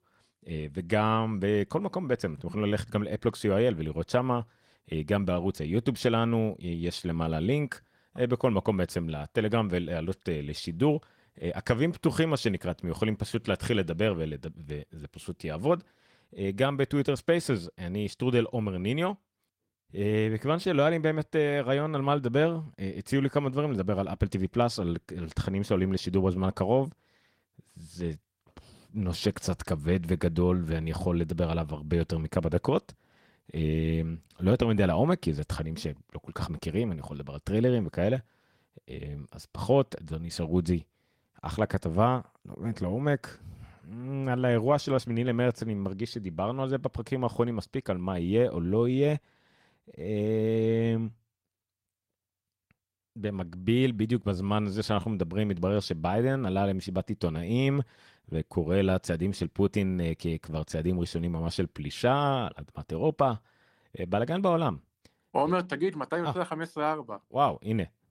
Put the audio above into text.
בכל מקום בעצם אתם יכולים ללכת גם לאפלוג.אי.אי.ל ולראות שמה גם בערוץ היוטיוב שלנו יש למעלה לינק בכל מקום בעצם לטלגרם ולעלות לשידור. Uh, הקווים פתוחים מה שנקרא אתם יכולים פשוט להתחיל לדבר ולד... וזה פשוט יעבוד. Uh, גם בטוויטר ספייסס אני שטרודל עומר ניניו. מכיוון uh, שלא היה לי באמת uh, רעיון על מה לדבר, uh, הציעו לי כמה דברים לדבר על אפל טיווי פלאס על, על תכנים שעולים לשידור בזמן הקרוב. זה נושא קצת כבד וגדול ואני יכול לדבר עליו הרבה יותר מכמה דקות. Uh, לא יותר מדי על העומק כי זה תכנים שלא כל כך מכירים אני יכול לדבר על טריילרים וכאלה. Uh, אז פחות אדוני שרודזי. אחלה כתבה, לא מבינת לעומק, על האירוע של השמיני למרץ אני מרגיש שדיברנו על זה בפרקים האחרונים מספיק על מה יהיה או לא יהיה. במקביל בדיוק בזמן הזה שאנחנו מדברים מתברר שביידן עלה למסיבת עיתונאים וקורא לצעדים של פוטין ככבר צעדים ראשונים ממש של פלישה על אדמת אירופה, בלאגן בעולם. עומר, תגיד מתי יוצאים 15 4 וואו הנה.